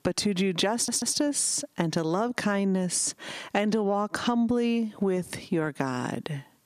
but to do justice and to love kindness and to walk humbly with your god.